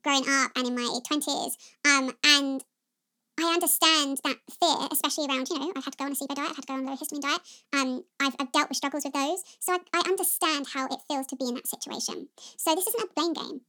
growing up and in my twenties, um, and I understand that fear, especially around you know I've had to go on a seabed diet, I've had to go on a low histamine diet. Um, I've, I've dealt with struggles with those. So I, I understand how it feels to be in that situation. So this isn't a blame game.